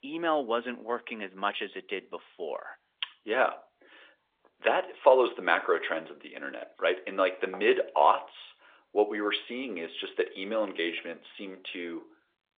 email wasn't working as much as it did before. Yeah. That follows the macro trends of the internet, right? In like the mid aughts, what we were seeing is just that email engagement seemed to